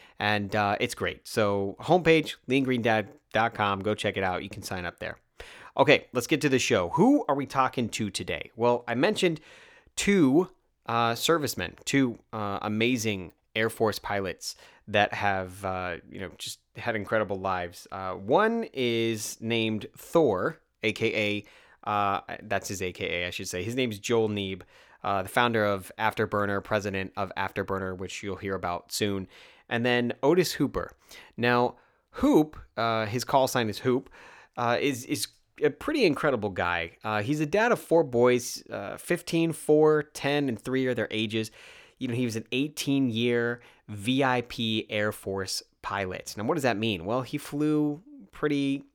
and uh, it's great. So, homepage, leangreendad.com. Go check it out. You can sign up there. Okay, let's get to the show. Who are we talking to today? Well, I mentioned two uh, servicemen, two uh, amazing Air Force pilots that have, uh, you know, just had incredible lives. Uh, one is named Thor, aka, uh, that's his AKA, I should say. His name is Joel Nieb, uh, the founder of Afterburner, president of Afterburner, which you'll hear about soon. And then Otis Hooper. Now, Hoop, uh, his call sign is Hoop, uh, is is a pretty incredible guy. Uh, he's a dad of four boys uh, 15, 4, 10, and 3 are their ages. You know, he was an 18 year VIP Air Force pilots. Now what does that mean? Well, he flew pretty